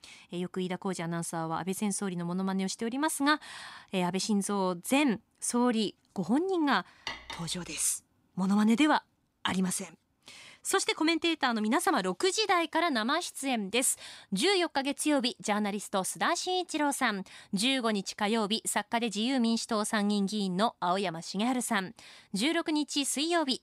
えー、よくい田孝二アナウンサーは安倍前総理のモノマネをしておりますが、えー、安倍晋三前総理ご本人が登場です。モノマネではありません。そしてコメンテーターの皆様6時台から生出演です。14日月曜日、ジャーナリスト須田慎一郎さん。15日火曜日、作家で自由民主党参議院議員の青山茂春さん。16日水曜日